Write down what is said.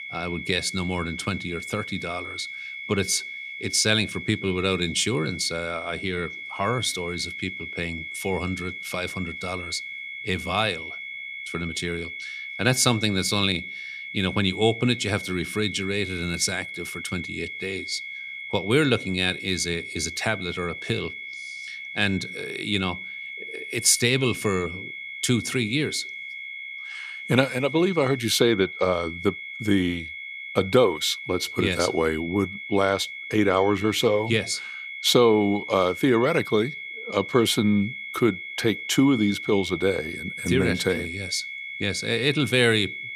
I would guess no more than $20 or $30. But it's it's selling for people without insurance. Uh, I hear horror stories of people paying $400, $500 a vial for the material. And that's something that's only. You know, when you open it, you have to refrigerate it, and it's active for twenty-eight days. What we're looking at is a is a tablet or a pill, and uh, you know, it's stable for two three years. And I, and I believe I heard you say that uh, the the a dose, let's put it yes. that way, would last eight hours or so. Yes. So uh, theoretically, a person could take two of these pills a day and, and maintain. Yes. Yes, it'll vary.